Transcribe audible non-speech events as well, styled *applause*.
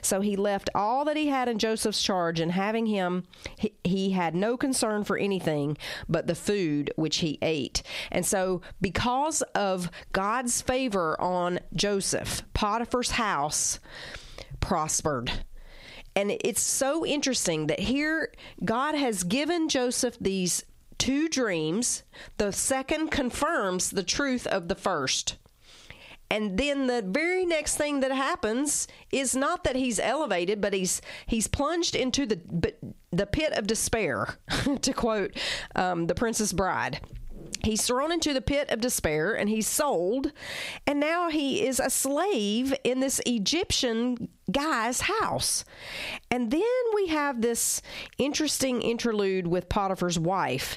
So he left all that he had in Joseph's charge, and having him, he had no concern for anything but the food which he ate. And so, because of God's favor on Joseph, Potiphar's house prospered and it's so interesting that here god has given joseph these two dreams the second confirms the truth of the first and then the very next thing that happens is not that he's elevated but he's he's plunged into the, the pit of despair *laughs* to quote um, the princess bride he's thrown into the pit of despair and he's sold and now he is a slave in this egyptian guy's house. And then we have this interesting interlude with Potiphar's wife.